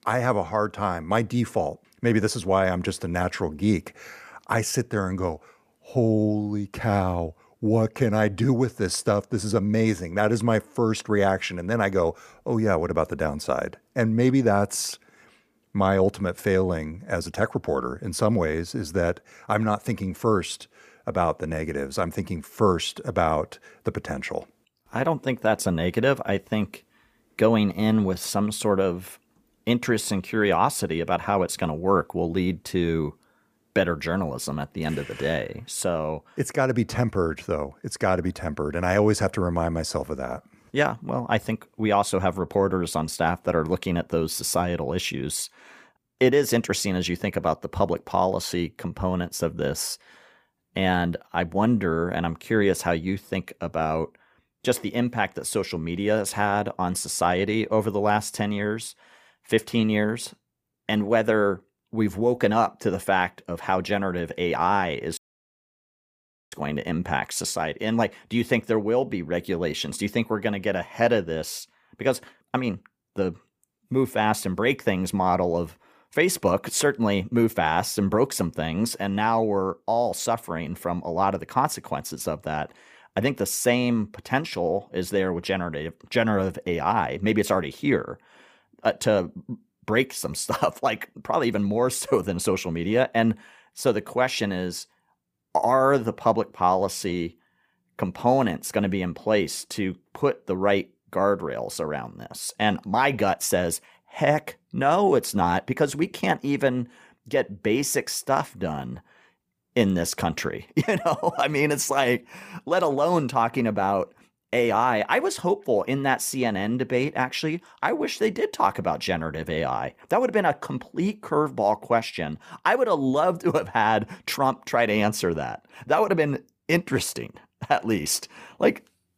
I have a hard time. My default, maybe this is why I'm just a natural geek, I sit there and go, Holy cow. What can I do with this stuff? This is amazing. That is my first reaction. And then I go, oh, yeah, what about the downside? And maybe that's my ultimate failing as a tech reporter in some ways is that I'm not thinking first about the negatives. I'm thinking first about the potential. I don't think that's a negative. I think going in with some sort of interest and curiosity about how it's going to work will lead to. Better journalism at the end of the day. So it's got to be tempered, though. It's got to be tempered. And I always have to remind myself of that. Yeah. Well, I think we also have reporters on staff that are looking at those societal issues. It is interesting as you think about the public policy components of this. And I wonder and I'm curious how you think about just the impact that social media has had on society over the last 10 years, 15 years, and whether we've woken up to the fact of how generative ai is going to impact society and like do you think there will be regulations do you think we're going to get ahead of this because i mean the move fast and break things model of facebook certainly moved fast and broke some things and now we're all suffering from a lot of the consequences of that i think the same potential is there with generative generative ai maybe it's already here uh, to Break some stuff, like probably even more so than social media. And so the question is, are the public policy components going to be in place to put the right guardrails around this? And my gut says, heck no, it's not, because we can't even get basic stuff done in this country. You know, I mean, it's like, let alone talking about. AI. I was hopeful in that CNN debate. Actually, I wish they did talk about generative AI. That would have been a complete curveball question. I would have loved to have had Trump try to answer that. That would have been interesting, at least. Like,